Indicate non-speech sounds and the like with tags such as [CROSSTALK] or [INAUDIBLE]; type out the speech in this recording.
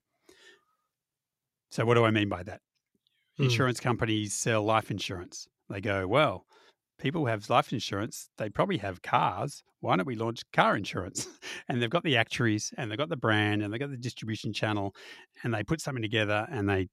So, what do I mean by that? Mm. Insurance companies sell life insurance. They go, well, People have life insurance. They probably have cars. Why don't we launch car insurance? [LAUGHS] and they've got the actuaries, and they've got the brand, and they've got the distribution channel, and they put something together and they